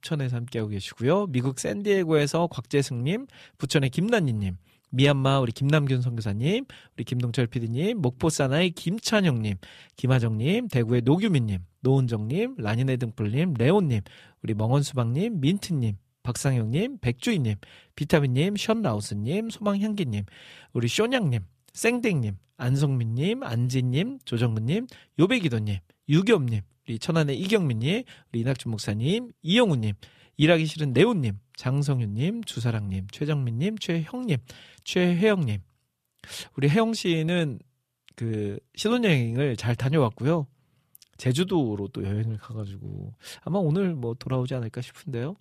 함께하고 계시고요. 미국 샌디에고에서 곽재승님, 부천의 김난희님, 미얀마 우리 김남균 선교사님, 우리 김동철 PD님, 목포 사나이 김찬형님, 김하정님, 대구의 노규민님, 노은정님, 라니네 등불님, 레온님, 우리 멍원수박님, 민트님, 박상영님, 백주희님, 비타민님, 션 라우스님, 소망향기님, 우리 쇼냥님, 생댕님 안성민님, 안지님, 조정근님, 요배기도님, 유겸님, 우리 천안의 이경민님, 우리 이낙준 목사님, 이영우님, 일하기 싫은 네온님, 장성윤님, 주사랑님, 최정민님, 최형님, 최혜영님. 우리 혜영 씨는 그 신혼여행을 잘 다녀왔고요. 제주도로 또 여행을 가가지고 아마 오늘 뭐 돌아오지 않을까 싶은데요.